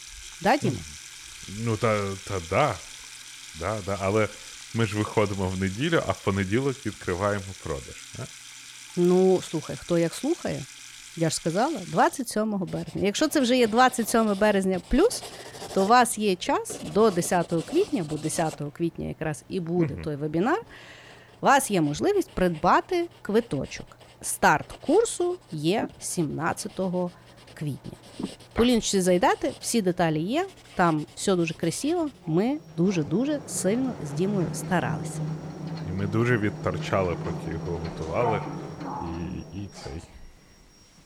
Да, Ну, та-да, та, та, та, та, та, та, та, але ми ж виходимо в неділю, а в понеділок відкриваємо продаж. А? Ну, слухай, хто як слухає, я ж сказала, 27 березня. Якщо це вже є 27 березня плюс, то у вас є час до 10 квітня, бо 10 квітня якраз і буде uh-huh. той вебінар, у вас є можливість придбати квиточок. Старт курсу є 17 квітня. Улінчиці зайдете, всі деталі є. Там все дуже красиво, ми дуже-дуже сильно з Дімою старалися. І ми дуже відторчали, поки його готували, і, і цей.